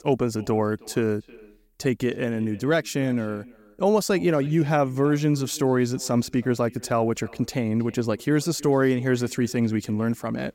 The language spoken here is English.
opens a door to take it in a new direction, or almost like, you know, you have versions of stories that some speakers like to tell, which are contained, which is like, here's the story and here's the three things we can learn from it.